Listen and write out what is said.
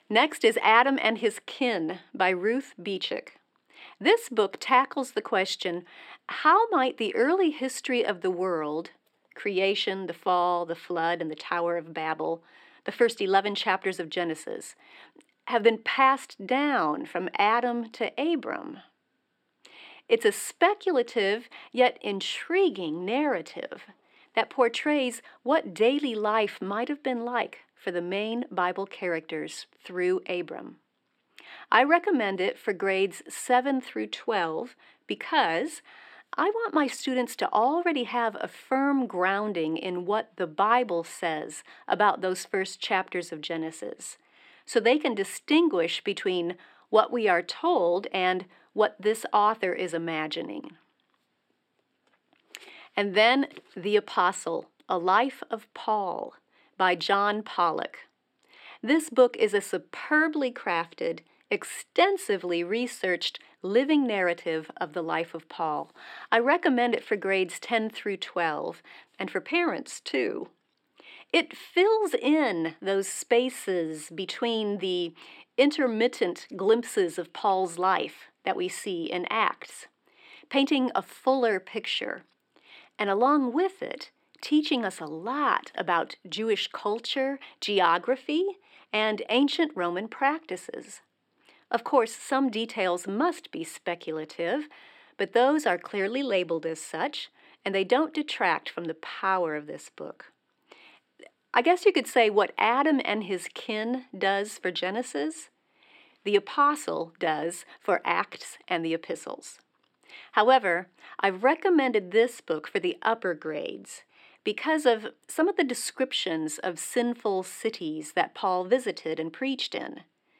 next is adam and his kin by ruth beechick. This book tackles the question how might the early history of the world, creation, the fall, the flood, and the Tower of Babel, the first 11 chapters of Genesis, have been passed down from Adam to Abram? It's a speculative yet intriguing narrative that portrays what daily life might have been like for the main Bible characters through Abram. I recommend it for grades 7 through 12 because I want my students to already have a firm grounding in what the Bible says about those first chapters of Genesis, so they can distinguish between what we are told and what this author is imagining. And then, The Apostle A Life of Paul by John Pollock. This book is a superbly crafted, Extensively researched living narrative of the life of Paul. I recommend it for grades 10 through 12 and for parents, too. It fills in those spaces between the intermittent glimpses of Paul's life that we see in Acts, painting a fuller picture, and along with it, teaching us a lot about Jewish culture, geography, and ancient Roman practices. Of course, some details must be speculative, but those are clearly labeled as such, and they don't detract from the power of this book. I guess you could say what Adam and his kin does for Genesis, the Apostle does for Acts and the Epistles. However, I've recommended this book for the upper grades because of some of the descriptions of sinful cities that Paul visited and preached in.